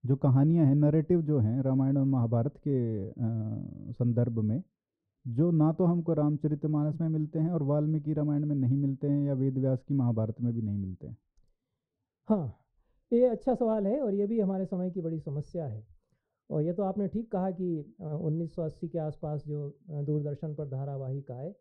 जो कहानियाँ हैं नरेटिव जो हैं रामायण और महाभारत के संदर्भ में जो ना तो हमको रामचरित्र मानस में मिलते हैं और वाल्मीकि रामायण में में नहीं मिलते हैं या वेद व्यास की में भी नहीं मिलते मिलते हैं हैं हाँ, या की महाभारत भी अच्छा सवाल है और ये भी हमारे समय की बड़ी समस्या है और यह तो आपने ठीक कहा कि उन्नीस के आसपास जो दूरदर्शन पर धारावाहिक आए